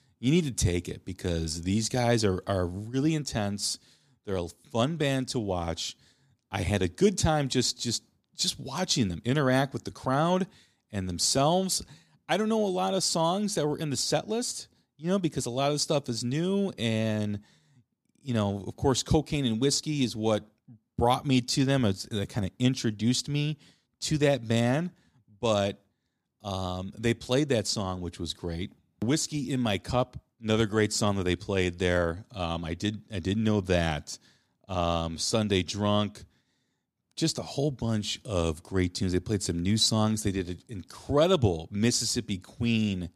you need to take it because these guys are, are really intense. They're a fun band to watch. I had a good time just, just just watching them interact with the crowd and themselves. I don't know a lot of songs that were in the set list, you know, because a lot of stuff is new. And you know, of course, cocaine and whiskey is what brought me to them. That it kind of introduced me to that band. But um, they played that song, which was great. Whiskey in my cup, another great song that they played there. Um, I did I didn't know that. Um, Sunday Drunk, just a whole bunch of great tunes. They played some new songs. They did an incredible Mississippi Queen